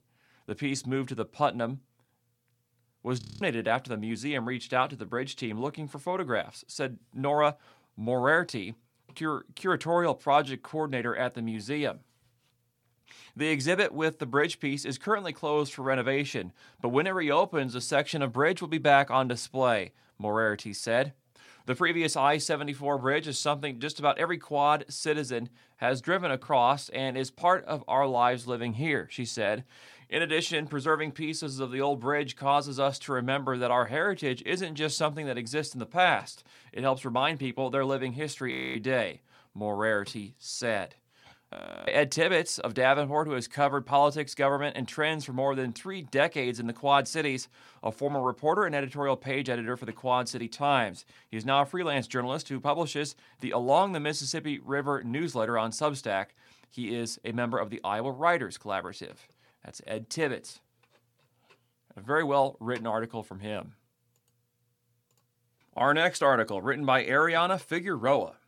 The piece moved to the Putnam was donated after the museum reached out to the bridge team looking for photographs, said Nora Morerti. Curatorial project coordinator at the museum. The exhibit with the bridge piece is currently closed for renovation, but when it reopens, a section of bridge will be back on display, Morarity said. The previous I 74 bridge is something just about every quad citizen has driven across and is part of our lives living here, she said. In addition, preserving pieces of the old bridge causes us to remember that our heritage isn't just something that exists in the past. It helps remind people they're living history every day. More rarity said. A by Ed Tibbets of Davenport, who has covered politics, government and trends for more than three decades in the Quad Cities, a former reporter and editorial page editor for the Quad City Times. He is now a freelance journalist who publishes the Along the Mississippi River newsletter on Substack. He is a member of the Iowa Writers Collaborative. That's Ed Tibbetts, a very well-written article from him. Our next article, written by Ariana Figueroa.